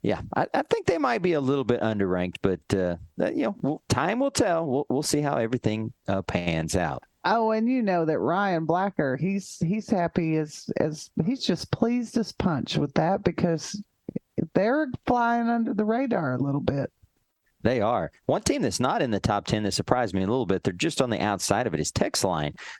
yeah, I, I think they might be a little bit underranked, but uh, you know, time will tell. We'll we'll see how everything uh, pans out. Oh, and you know that Ryan Blacker, he's he's happy as as he's just pleased as punch with that because they're flying under the radar a little bit. They are. One team that's not in the top ten that surprised me a little bit. They're just on the outside of it is Texline?